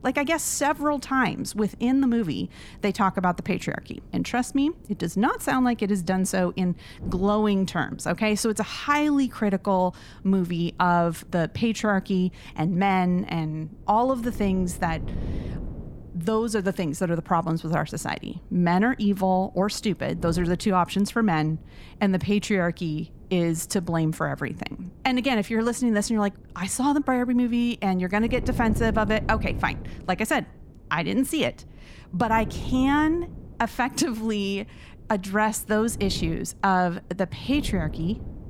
Like, I guess several times within the movie, they talk about the patriarchy. And trust me, it does not sound like it has done so in glowing terms. Okay. So it's a highly critical movie of the patriarchy and men and all of the things that those are the things that are the problems with our society. Men are evil or stupid. Those are the two options for men. And the patriarchy is to blame for everything and again if you're listening to this and you're like i saw the briarby movie and you're gonna get defensive of it okay fine like i said i didn't see it but i can effectively address those issues of the patriarchy